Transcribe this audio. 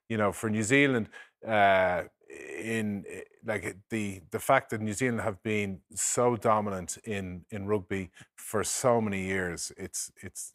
you know for new zealand uh, in like the the fact that new zealand have been so dominant in, in rugby for so many years it's it's